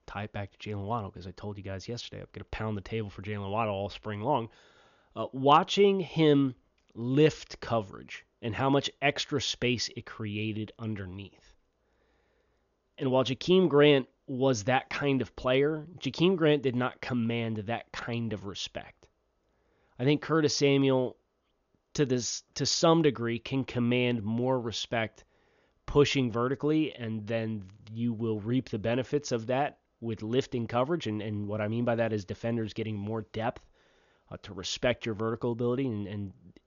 tie it back to jalen waddle because i told you guys yesterday i'm gonna pound the table for jalen waddle all spring long uh, watching him lift coverage and how much extra space it created underneath and while jakeem grant was that kind of player jakeem grant did not command that kind of respect i think curtis samuel to this to some degree can command more respect pushing vertically and then you will reap the benefits of that with lifting coverage. And, and what I mean by that is defenders getting more depth uh, to respect your vertical ability and, and